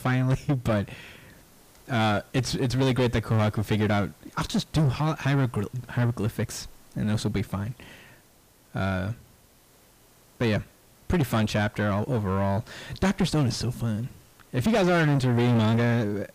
finally. But uh, it's it's really great that Kohaku figured out. I'll just do hierogly- hieroglyphics and this will be fine. Uh, but yeah, pretty fun chapter all, overall. Doctor Stone is so fun. If you guys aren't into reading manga,